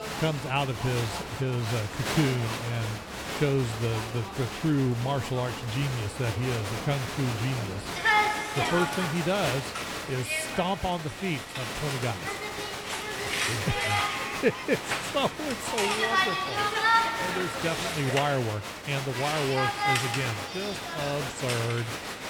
comes out of his his uh, cocoon and shows the, the the true martial arts genius that he is the kung Fu genius the first thing he does is stomp on the feet of 20 guys that's true. Yeah. It's so it's so wonderful, and there's definitely wire work, and the wire work is again just absurd.